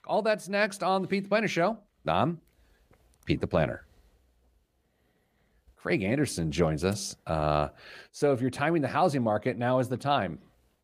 All that's next on the Pete the Planner Show. Show. Um, the planner Craig Anderson joins us. Uh, so if you're timing the housing market, now is the time,